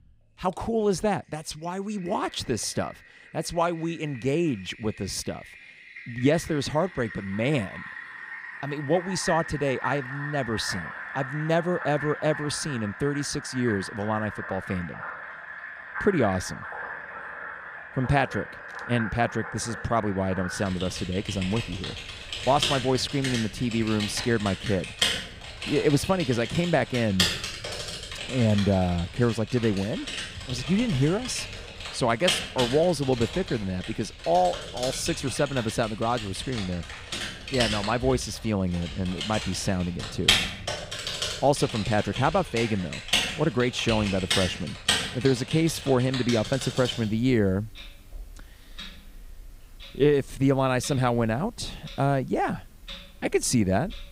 How cool is that? That's why we watch this stuff. That's why we engage with this stuff. Yes, there's heartbreak, but man, I mean what we saw today I've never seen. I've never ever ever seen in 36 years of Alani football fandom. Pretty awesome. From Patrick. And Patrick, this is probably why I don't sound the best today cuz I'm with you here. Lost my voice screaming in the TV room, scared my kid. Yeah, it was funny because I came back in and uh Kara was like, Did they win? I was like, You didn't hear us? So I guess our wall's a little bit thicker than that because all all six or seven of us out in the garage were screaming there. Yeah, no, my voice is feeling it and it might be sounding it too. Also from Patrick, how about Fagan though? What a great showing by the freshman. If there's a case for him to be offensive freshman of the year, if the alumni somehow went out, uh, yeah, I could see that.